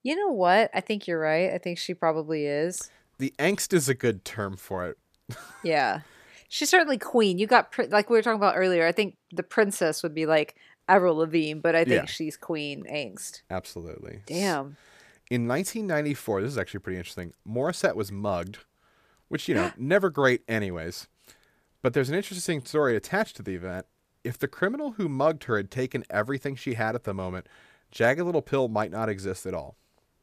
You know what? I think you're right. I think she probably is. The angst is a good term for it. yeah. She's certainly queen. You got pr- like we were talking about earlier. I think the princess would be like Avril Lavigne, but I think yeah. she's Queen Angst. Absolutely. Damn. In 1994, this is actually pretty interesting. Morissette was mugged, which, you know, never great anyways. But there's an interesting story attached to the event. If the criminal who mugged her had taken everything she had at the moment, jagged little pill might not exist at all.